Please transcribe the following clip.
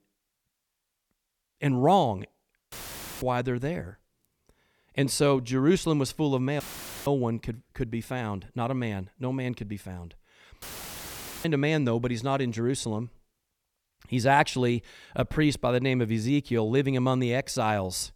and wrong why they're there. and so jerusalem was full of males no one could could be found not a man no man could be found find a man though but he's not in jerusalem he's actually a priest by the name of ezekiel living among the exiles